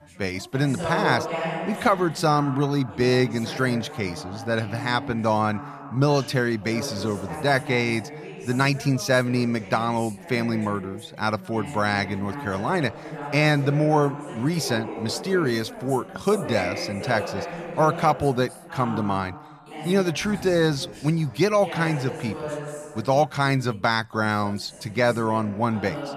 base, but in the past, we've covered some really big and strange cases that have happened on military bases over the decades. The 1970 McDonald family murders out of Fort Bragg in North Carolina, and the more recent mysterious Fort Hood deaths in Texas are a couple that come to mind. You know, the truth is, when you get all kinds of people with all kinds of backgrounds together on one base,